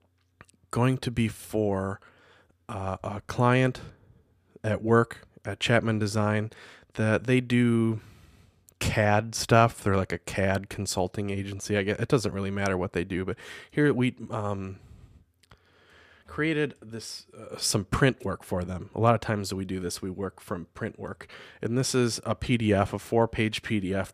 going to be for uh, a client at work at chapman design that they do cad stuff they're like a cad consulting agency i guess it doesn't really matter what they do but here we um, Created this uh, some print work for them. A lot of times we do this, we work from print work, and this is a PDF a four page PDF